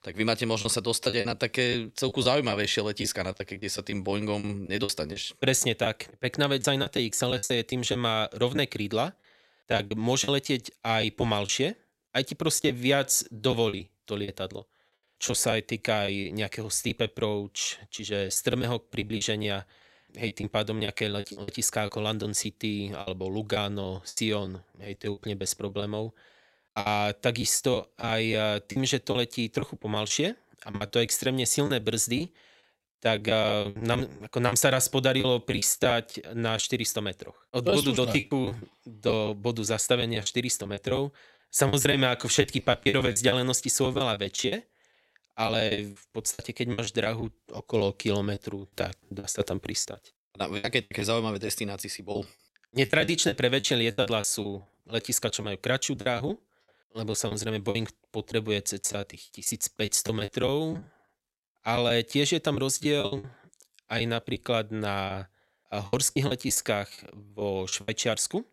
tak vy máte možnosť sa dostať aj na také celku zaujímavejšie letiska, na také, kde sa tým Boeingom nedostaneš. Presne tak. Pekná vec aj na tej XLS je tým, že má rovné krídla, tak môže letieť aj pomalšie, aj ti proste viac dovolí to lietadlo. Čo sa aj týka aj nejakého steep approach, čiže strmého priblíženia, Hej, tým pádom nejaké letiská ako London City, alebo Lugano, Sion, hej, to je úplne bez problémov. A takisto aj tým, že to letí trochu pomalšie a má to extrémne silné brzdy, tak nám, ako nám sa raz podarilo pristať na 400 metroch. Od bodu skupra. dotyku do bodu zastavenia 400 metrov. Samozrejme, ako všetky papierové vzdialenosti sú oveľa väčšie. Ale v podstate, keď máš drahu okolo kilometru, tak dá sa tam pristať. A v jaké také zaujímavé destinácii si bol? Netradičné pre väčšie lietadla sú letiska, čo majú kratšiu drahu, lebo samozrejme Boeing potrebuje ceca tých 1500 metrov, ale tiež je tam rozdiel aj napríklad na horských letiskách vo Švajčiarsku,